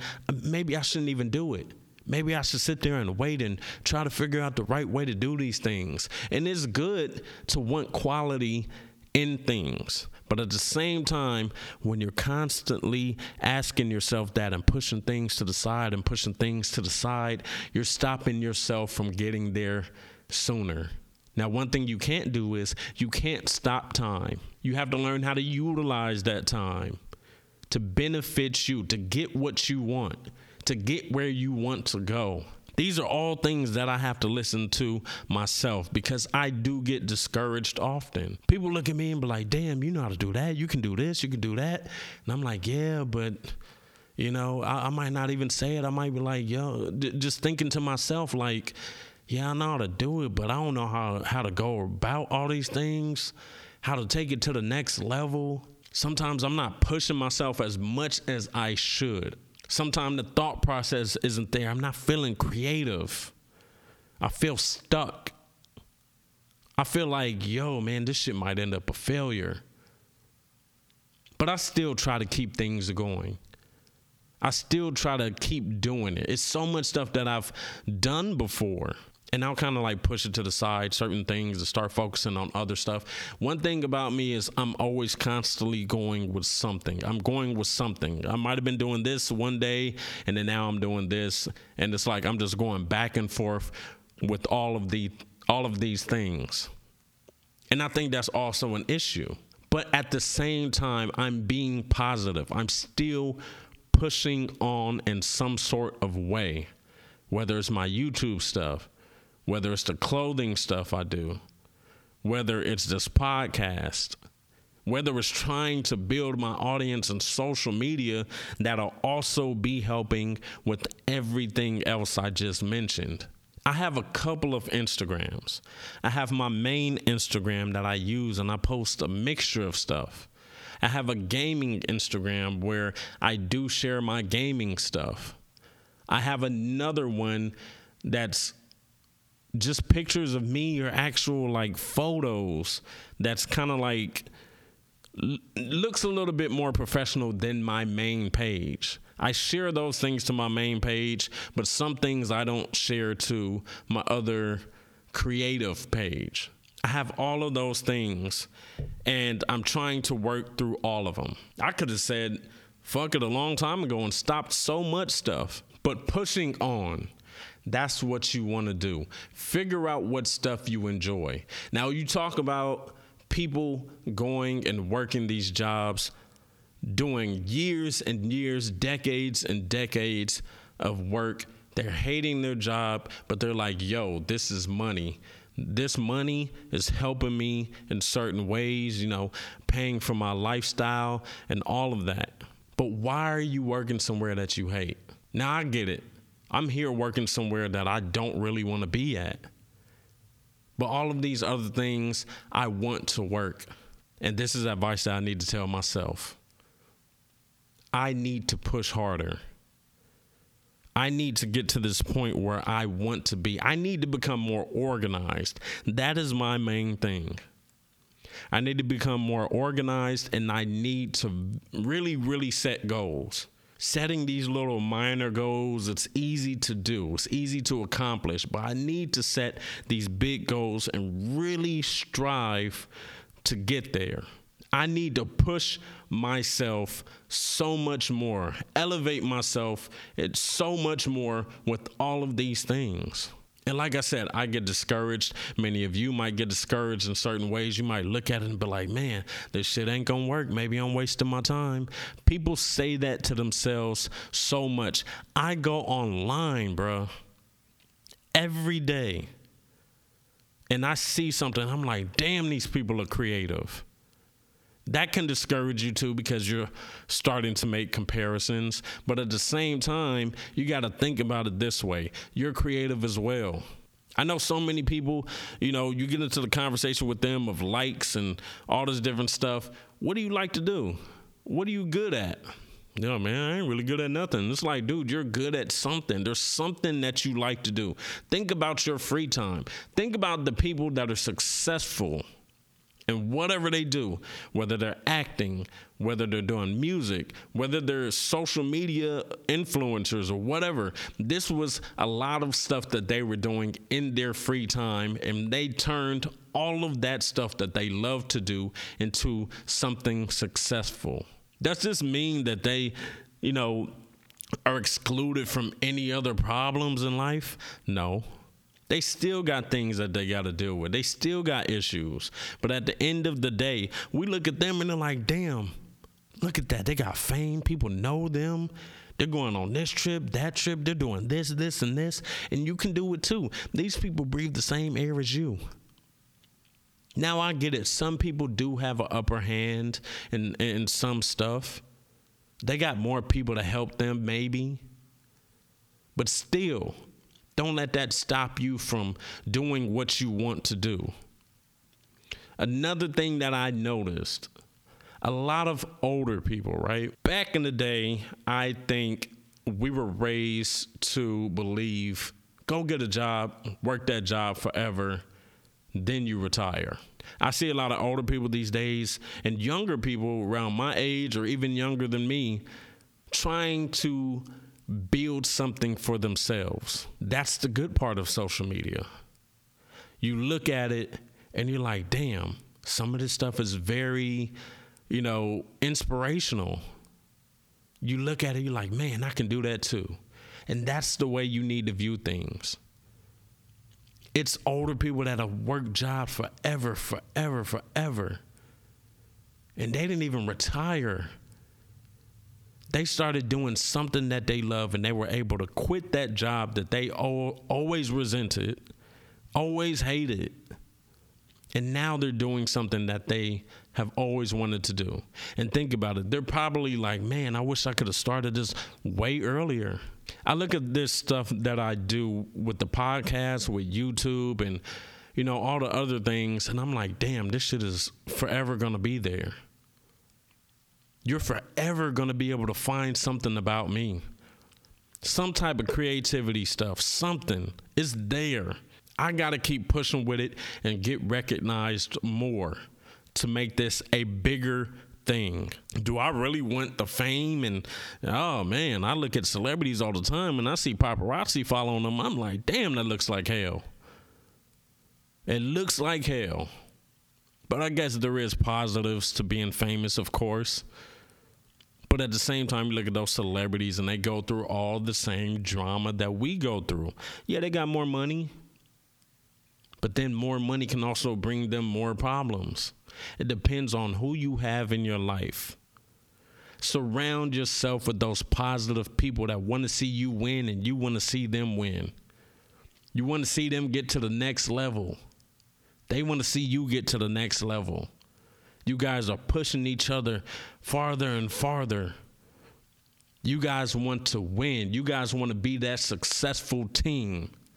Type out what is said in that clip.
maybe I shouldn't even do it. Maybe I should sit there and wait and try to figure out the right way to do these things. And it's good to want quality in things. But at the same time, when you're constantly asking yourself that and pushing things to the side and pushing things to the side, you're stopping yourself from getting there sooner. Now, one thing you can't do is you can't stop time. You have to learn how to utilize that time to benefit you, to get what you want, to get where you want to go. These are all things that I have to listen to myself because I do get discouraged often. People look at me and be like, damn, you know how to do that. You can do this, you can do that. And I'm like, yeah, but, you know, I, I might not even say it. I might be like, yo, d- just thinking to myself, like, yeah, I know how to do it, but I don't know how how to go about all these things, how to take it to the next level. Sometimes I'm not pushing myself as much as I should. Sometimes the thought process isn't there. I'm not feeling creative. I feel stuck. I feel like, yo, man, this shit might end up a failure. But I still try to keep things going, I still try to keep doing it. It's so much stuff that I've done before. And I'll kind of like push it to the side certain things and start focusing on other stuff. One thing about me is I'm always constantly going with something. I'm going with something. I might have been doing this one day and then now I'm doing this. And it's like I'm just going back and forth with all of the all of these things. And I think that's also an issue. But at the same time, I'm being positive. I'm still pushing on in some sort of way. Whether it's my YouTube stuff whether it's the clothing stuff i do whether it's this podcast whether it's trying to build my audience and social media that'll also be helping with everything else i just mentioned i have a couple of instagrams i have my main instagram that i use and i post a mixture of stuff i have a gaming instagram where i do share my gaming stuff i have another one that's just pictures of me or actual like photos that's kind of like l- looks a little bit more professional than my main page. I share those things to my main page, but some things I don't share to my other creative page. I have all of those things and I'm trying to work through all of them. I could have said fuck it a long time ago and stopped so much stuff, but pushing on, that's what you want to do. Figure out what stuff you enjoy. Now, you talk about people going and working these jobs, doing years and years, decades and decades of work. They're hating their job, but they're like, yo, this is money. This money is helping me in certain ways, you know, paying for my lifestyle and all of that. But why are you working somewhere that you hate? Now, I get it. I'm here working somewhere that I don't really want to be at. But all of these other things, I want to work. And this is advice that I need to tell myself. I need to push harder. I need to get to this point where I want to be. I need to become more organized. That is my main thing. I need to become more organized and I need to really, really set goals. Setting these little minor goals, it's easy to do. It's easy to accomplish, but I need to set these big goals and really strive to get there. I need to push myself so much more, elevate myself so much more with all of these things. And like I said, I get discouraged. Many of you might get discouraged in certain ways. You might look at it and be like, man, this shit ain't gonna work. Maybe I'm wasting my time. People say that to themselves so much. I go online, bruh, every day, and I see something. I'm like, damn, these people are creative. That can discourage you too because you're starting to make comparisons. But at the same time, you got to think about it this way you're creative as well. I know so many people, you know, you get into the conversation with them of likes and all this different stuff. What do you like to do? What are you good at? No, man, I ain't really good at nothing. It's like, dude, you're good at something. There's something that you like to do. Think about your free time. Think about the people that are successful and whatever they do, whether they're acting, whether they're doing music, whether they're social media influencers or whatever. This was a lot of stuff that they were doing in their free time, and they turned all of that stuff that they love to do into something successful does this mean that they you know are excluded from any other problems in life no they still got things that they got to deal with they still got issues but at the end of the day we look at them and they're like damn look at that they got fame people know them they're going on this trip that trip they're doing this this and this and you can do it too these people breathe the same air as you now, I get it. Some people do have an upper hand in, in some stuff. They got more people to help them, maybe. But still, don't let that stop you from doing what you want to do. Another thing that I noticed a lot of older people, right? Back in the day, I think we were raised to believe go get a job, work that job forever, then you retire i see a lot of older people these days and younger people around my age or even younger than me trying to build something for themselves that's the good part of social media you look at it and you're like damn some of this stuff is very you know inspirational you look at it and you're like man i can do that too and that's the way you need to view things it's older people that have worked job forever, forever, forever. And they didn't even retire. They started doing something that they love and they were able to quit that job that they o- always resented, always hated. And now they're doing something that they have always wanted to do. And think about it. They're probably like, man, I wish I could have started this way earlier. I look at this stuff that I do with the podcast, with YouTube and you know all the other things and I'm like, "Damn, this shit is forever going to be there. You're forever going to be able to find something about me. Some type of creativity stuff, something is there. I got to keep pushing with it and get recognized more to make this a bigger thing." Do I really want the fame? And oh man, I look at celebrities all the time and I see paparazzi following them. I'm like, damn, that looks like hell. It looks like hell. But I guess there is positives to being famous, of course. But at the same time, you look at those celebrities and they go through all the same drama that we go through. Yeah, they got more money. But then more money can also bring them more problems. It depends on who you have in your life. Surround yourself with those positive people that want to see you win and you want to see them win. You want to see them get to the next level. They want to see you get to the next level. You guys are pushing each other farther and farther. You guys want to win. You guys want to be that successful team.